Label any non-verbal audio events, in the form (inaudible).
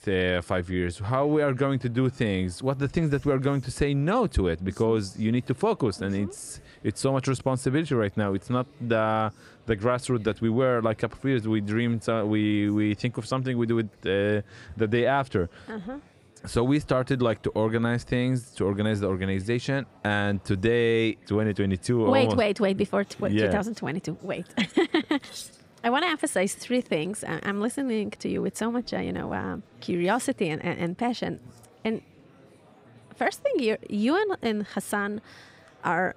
uh, five years how we are going to do things what are the things that we are going to say no to it because mm-hmm. you need to focus and mm-hmm. it's it's so much responsibility right now it's not the the grassroots that we were like a couple of years we dreamed t- we, we think of something we do it uh, the day after mm-hmm. so we started like to organize things to organize the organization and today 2022 wait almost. wait wait before tw- yeah. 2022 wait (laughs) I want to emphasize three things. I'm listening to you with so much, you know, uh, curiosity and, and passion. And first thing, you're, you and, and Hassan are,